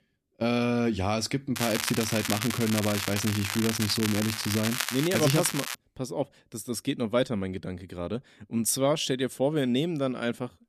ja, es gibt ein paar Apps, die das halt machen können, aber ich weiß nicht, ich fühle das nicht so, um ehrlich zu sein. Nee, nee, also aber ich pass, hab... ma, pass auf, das, das geht noch weiter, mein Gedanke gerade. Und zwar, stell dir vor, wir nehmen dann einfach,